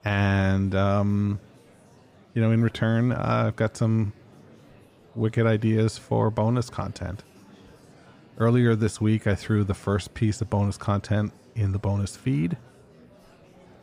And, um, you know, in return, uh, I've got some wicked ideas for bonus content. Earlier this week, I threw the first piece of bonus content in the bonus feed.